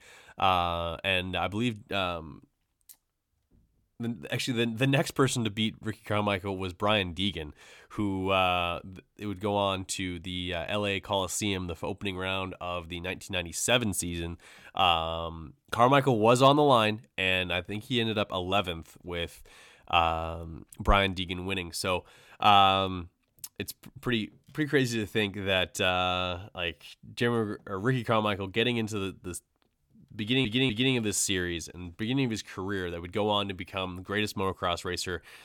uh, and I believe um, actually the, the next person to beat Ricky Carmichael was Brian Deegan, who uh, it would go on to the uh, L.A. Coliseum, the opening round of the 1997 season. Um, Carmichael was on the line, and I think he ended up 11th with um Brian Deegan winning. So um. It's pretty pretty crazy to think that uh, like Jim or Ricky Carmichael getting into the, the beginning of this series and beginning of his career that would go on to become the greatest motocross racer